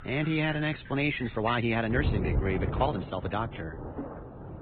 And he had an explanation for why he had a nursing degree but called himself a doctor.